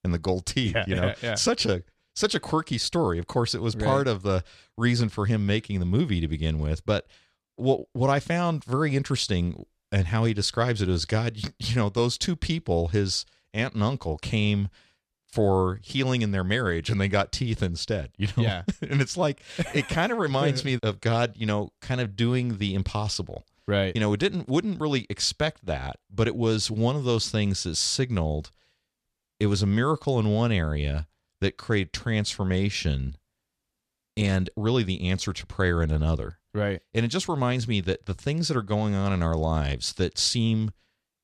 and the gold teeth, yeah, you know, yeah, yeah. such a such a quirky story. Of course, it was part right. of the reason for him making the movie to begin with. But what what I found very interesting and in how he describes it is, God, you know, those two people, his aunt and uncle, came for healing in their marriage and they got teeth instead you know yeah. and it's like it kind of reminds me of God you know kind of doing the impossible right you know we didn't wouldn't really expect that but it was one of those things that signaled it was a miracle in one area that created transformation and really the answer to prayer in another right and it just reminds me that the things that are going on in our lives that seem